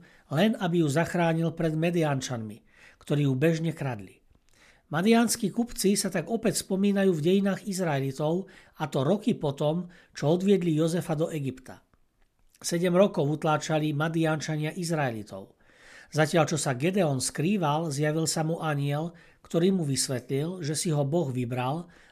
len aby ju zachránil pred mediánčanmi, ktorí ju bežne kradli. Madiánsky kupci sa tak opäť spomínajú v dejinách Izraelitov a to roky potom, čo odviedli Jozefa do Egypta. Sedem rokov utláčali Madiánčania Izraelitov. Zatiaľ čo sa Gedeon skrýval, zjavil sa mu Aniel, ktorý mu vysvetlil, že si ho Boh vybral,